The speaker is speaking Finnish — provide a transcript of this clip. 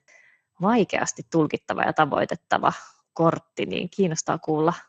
vaikeasti tulkittava ja tavoitettava kortti, niin kiinnostaa kuulla